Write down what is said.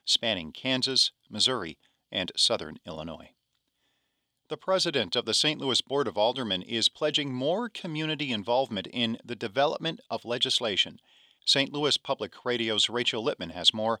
spanning Kansas, Missouri, and southern illinois the president of the st louis board of aldermen is pledging more community involvement in the development of legislation st louis public radio's rachel lippman has more